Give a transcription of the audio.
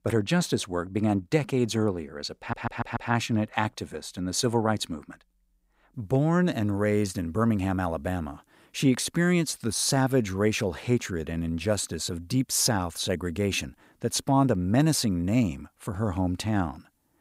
but her justice work began decades earlier as a passionate activist in the civil rights movement born and raised in birmingham alabama. She experienced the savage racial hatred and injustice of deep South segregation that spawned a menacing name for her hometown.